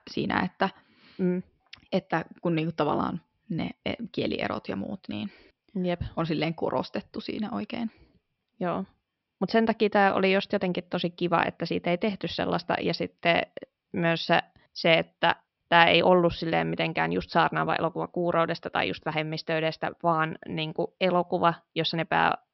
siinä, että, mm. että kun niinku tavallaan ne, ne kielierot ja muut niin Jep. on silleen korostettu siinä oikein. Joo, mutta sen takia tää oli just jotenkin tosi kiva, että siitä ei tehty sellaista ja sitten myös se, että Tämä ei ollut silleen mitenkään just saarnaava elokuva kuuroudesta tai just vähemmistöydestä, vaan niinku elokuva, jossa ne